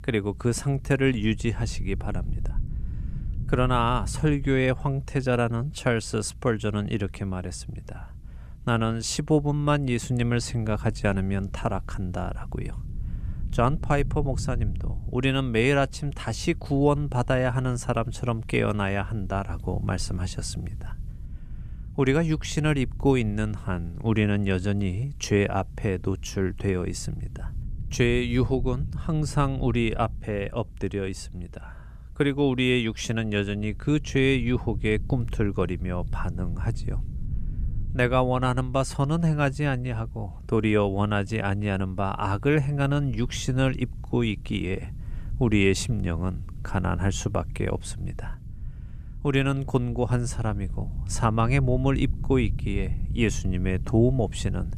그리고 그 상태를 유지하시기 바랍니다. 그러나 설교의 황태자라는 찰스 스폴저는 이렇게 말했습니다. 나는 15분만 예수님을 생각하지 않으면 타락한다라고요. 존 파이퍼 목사님도 우리는 매일 아침 다시 구원 받아야 하는 사람처럼 깨어나야 한다라고 말씀하셨습니다. 우리가 육신을 입고 있는 한 우리는 여전히 죄 앞에 노출되어 있습니다. 죄의 유혹은 항상 우리 앞에 엎드려 있습니다. 그리고 우리의 육신은 여전히 그 죄의 유혹에 꿈틀거리며 반응하지요. 내가 원하는 바 선은 행하지 아니하고 도리어 원하지 아니하는 바 악을 행하는 육신을 입고 있기에 우리의 심령은 가난할 수밖에 없습니다. 우리는 곤고한 사람이고 사망의 몸을 입고 있기에 예수님의 도움 없이는